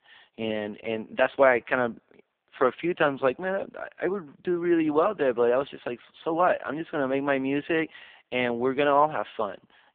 And, and that's why I kind of, for a few times, like, man, I, I would do really well there, but I was just like, so what? I'm just going to make my music and we're going to all have fun,